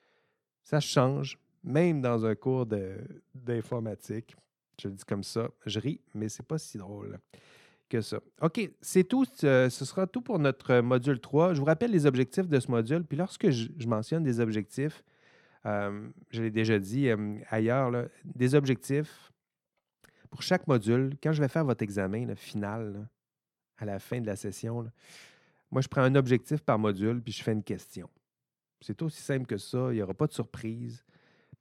ça change, même dans un cours de, d'informatique. Je le dis comme ça, je ris, mais ce n'est pas si drôle que ça. OK, c'est tout. Ce sera tout pour notre module 3. Je vous rappelle les objectifs de ce module, puis lorsque je mentionne des objectifs, euh, je l'ai déjà dit euh, ailleurs. Là, des objectifs pour chaque module, quand je vais faire votre examen le final, là, à la fin de la session, là, moi, je prends un objectif par module, puis je fais une question. Puis c'est aussi simple que ça, il n'y aura pas de surprise.